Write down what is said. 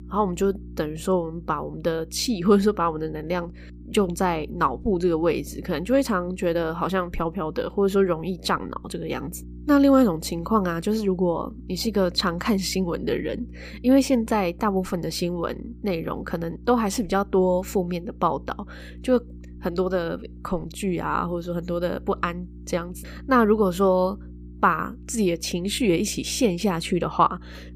然后我们就等于说我们把我们的气或者说把我们的能量用在脑部这个位置，可能就会常觉得好像飘飘的，或者说容易胀脑这个样子。那另外一种情况啊，就是如果你是一个常看新闻的人，因为现在大部分的新闻内容可能都还是比较多负面的报道，就很多的恐惧啊，或者说很多的不安这样子。那如果说把自己的情绪也一起陷下去的话